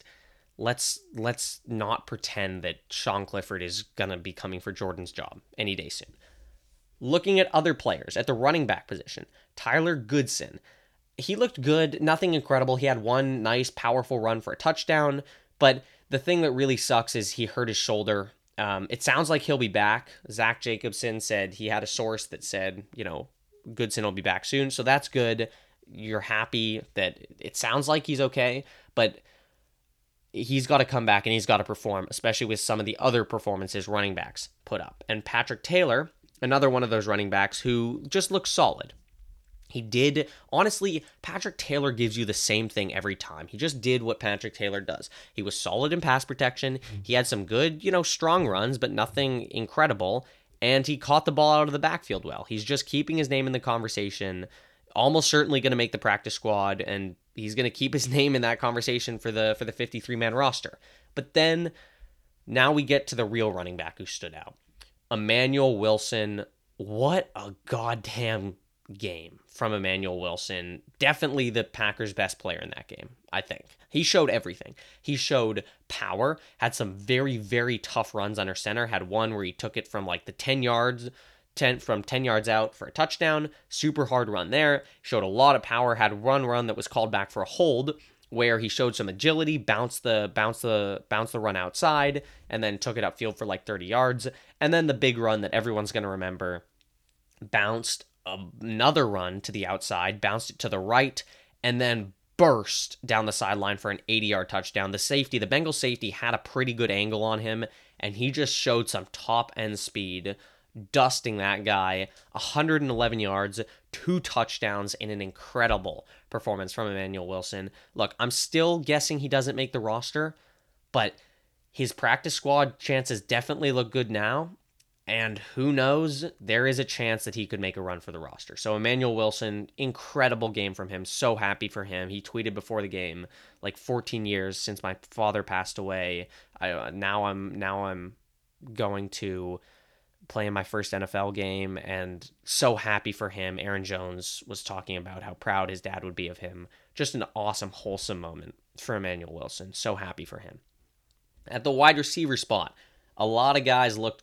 Let's let's not pretend that Sean Clifford is gonna be coming for Jordan's job any day soon. Looking at other players at the running back position, Tyler Goodson, he looked good, nothing incredible. He had one nice powerful run for a touchdown, but the thing that really sucks is he hurt his shoulder. Um, it sounds like he'll be back. Zach Jacobson said he had a source that said, you know, Goodson will be back soon, so that's good. You're happy that it sounds like he's okay, but He's got to come back and he's got to perform, especially with some of the other performances running backs put up. And Patrick Taylor, another one of those running backs who just looks solid. He did, honestly, Patrick Taylor gives you the same thing every time. He just did what Patrick Taylor does. He was solid in pass protection. He had some good, you know, strong runs, but nothing incredible. And he caught the ball out of the backfield well. He's just keeping his name in the conversation, almost certainly going to make the practice squad and. He's gonna keep his name in that conversation for the for the fifty three man roster. But then, now we get to the real running back who stood out, Emmanuel Wilson. What a goddamn game from Emmanuel Wilson! Definitely the Packers' best player in that game. I think he showed everything. He showed power. Had some very very tough runs under center. Had one where he took it from like the ten yards. 10, from ten yards out for a touchdown, super hard run there. Showed a lot of power. Had one run that was called back for a hold, where he showed some agility. Bounced the bounce the bounce the run outside, and then took it upfield for like thirty yards. And then the big run that everyone's going to remember. Bounced another run to the outside, bounced it to the right, and then burst down the sideline for an 80-yard touchdown. The safety, the Bengal safety, had a pretty good angle on him, and he just showed some top-end speed dusting that guy 111 yards, two touchdowns in an incredible performance from Emmanuel Wilson. Look, I'm still guessing he doesn't make the roster, but his practice squad chances definitely look good now, and who knows, there is a chance that he could make a run for the roster. So Emmanuel Wilson, incredible game from him. So happy for him. He tweeted before the game, like 14 years since my father passed away. I uh, now I'm now I'm going to playing my first NFL game and so happy for him Aaron Jones was talking about how proud his dad would be of him just an awesome wholesome moment for Emmanuel Wilson so happy for him at the wide receiver spot a lot of guys looked